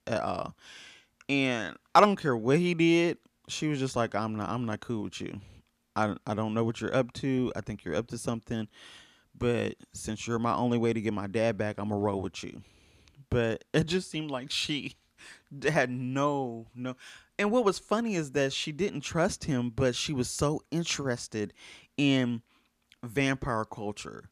at all. And I don't care what he did she was just like I'm not I'm not cool with you I, I don't know what you're up to I think you're up to something but since you're my only way to get my dad back I'm gonna roll with you but it just seemed like she had no no and what was funny is that she didn't trust him but she was so interested in vampire culture